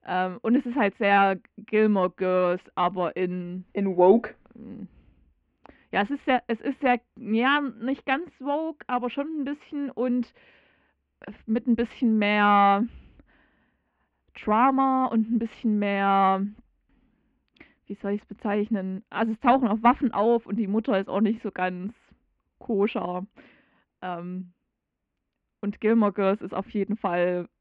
Und es ist halt sehr Gilmore Girls, aber in. In Woke? Ja, es ist sehr, es ist sehr ja, nicht ganz Woke, aber schon ein bisschen und mit ein bisschen mehr. Drama und ein bisschen mehr, wie soll ich es bezeichnen? Also es tauchen auch Waffen auf und die Mutter ist auch nicht so ganz koscher. Ähm, und Gilmore Girls ist auf jeden Fall,